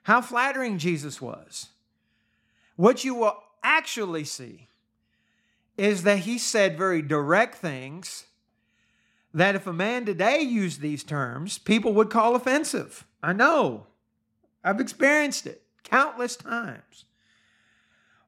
how flattering Jesus was. What you will actually see is that he said very direct things that if a man today used these terms, people would call offensive. I know, I've experienced it countless times